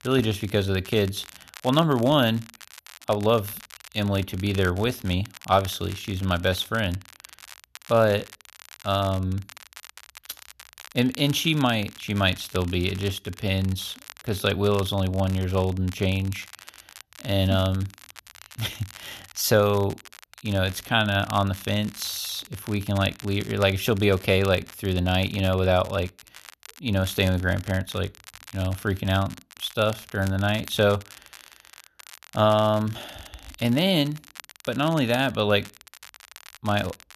really just because of the kids. Well, number one, I would love Emily to be there with me. Obviously, she's my best friend. But um, and and she might she might still be. It just depends. Because like Will is only one years old and change, and um, so you know it's kind of on the fence if we can like we like she'll be okay like through the night you know without like you know staying with grandparents like you know freaking out stuff during the night so um and then but not only that but like my